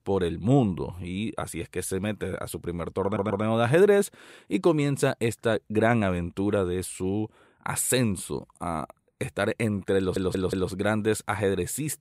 por el mundo. Y así es que se mete a su primer torneo de ajedrez y comienza esta gran aventura de su ascenso a estar entre los grandes